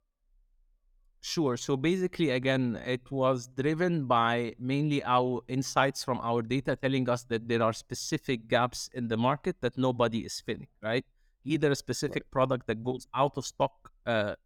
sure so basically again it was driven by mainly our insights from our data telling us that there are specific gaps in the market that nobody is filling right either a specific right. product that goes out of stock uh,